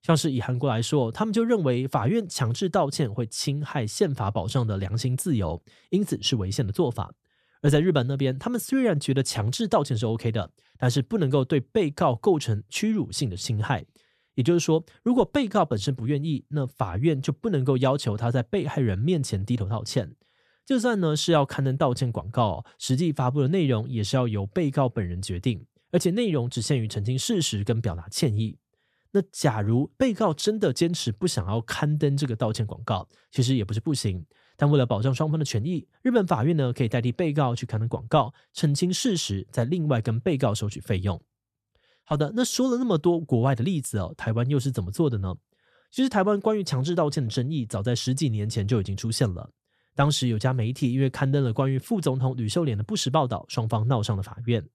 像是以韩国来说，他们就认为法院强制道歉会侵害宪法保障的良心自由，因此是违宪的做法。而在日本那边，他们虽然觉得强制道歉是 O、OK、K 的，但是不能够对被告构成屈辱性的侵害。也就是说，如果被告本身不愿意，那法院就不能够要求他在被害人面前低头道歉。就算呢是要刊登道歉广告，实际发布的内容也是要由被告本人决定，而且内容只限于澄清事实跟表达歉意。那假如被告真的坚持不想要刊登这个道歉广告，其实也不是不行。但为了保障双方的权益，日本法院呢可以代替被告去刊登广告，澄清事实，再另外跟被告收取费用。好的，那说了那么多国外的例子哦，台湾又是怎么做的呢？其实台湾关于强制道歉的争议早在十几年前就已经出现了。当时有家媒体因为刊登了关于副总统吕秀莲的不实报道，双方闹上了法院。